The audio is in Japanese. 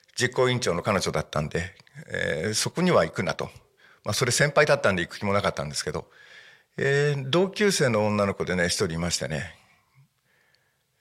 実行委員長の彼女だったんで、えー、そこには行くなと。まあ、それ先輩だったんで行く気もなかったんですけど、えー、同級生の女の子でね、一人いましてね